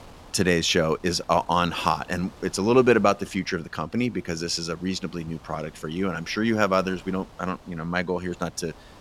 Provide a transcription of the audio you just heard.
today's show is on hot. And it's a little bit about the future of the company, because this is a reasonably new product for you. And I'm sure you have others. We don't, I don't, you know, my goal here is not to